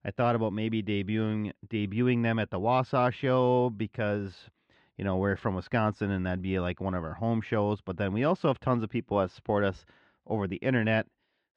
I thought about maybe debuting debuting them at the Wasa Show because you know we're from Wisconsin and that'd be like one of our home shows. But then we also have tons of people that support us over the internet.